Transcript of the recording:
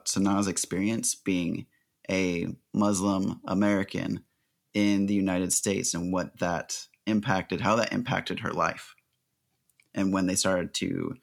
Sanaa's experience being a Muslim American in the United States and what that impacted, how that impacted her life. And when they started to